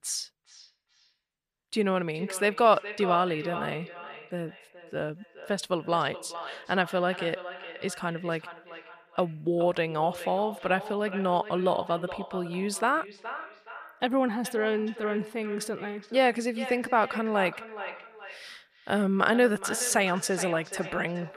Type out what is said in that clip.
Do you know what I mean? Because they've got Diwali, don't they? the The festival of lights, and I feel like it is kind of like a warding off of. But I feel like not a lot of other people use that everyone has their own their own things don't they yeah because if you think about kind of like um i know that seances are like to bring